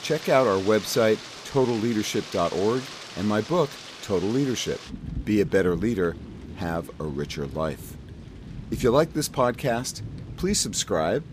check out our website. TotalLeadership.org and my book Total Leadership: Be a Better Leader, Have a Richer Life. If you like this podcast, please subscribe